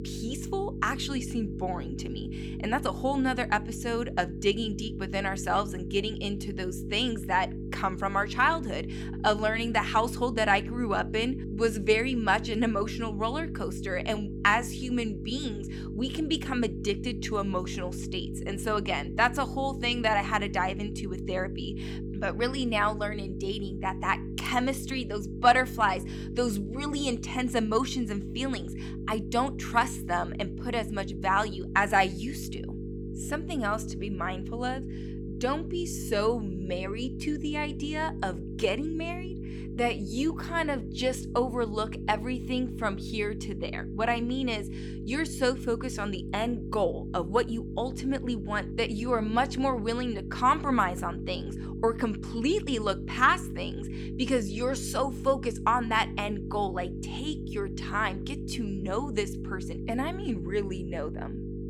peaceful actually seemed boring to me and that's a whole nother episode of digging deep within ourselves and getting into those things that Come from our childhood, of uh, learning the household that I grew up in was very much an emotional roller coaster. And as human beings, we can become addicted to emotional states. And so, again, that's a whole thing that I had to dive into with therapy, but really now learn in dating that that chemistry, those butterflies, those really intense emotions and feelings, I don't trust them and put as much value as I used to. Something else to be mindful of. Don't be so married to the idea of getting married that you kind of just overlook everything from here to there. What I mean is, you're so focused on the end goal of what you ultimately want that you are much more willing to compromise on things or completely look past things because you're so focused on that end goal. Like, take your time, get to know this person, and I mean, really know them.